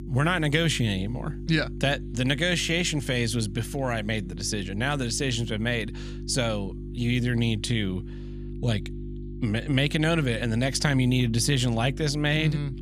we're not negotiating anymore yeah that the negotiation phase was before i made the decision now the decision's been made so you either need to like m- make a note of it and the next time you need a decision like this made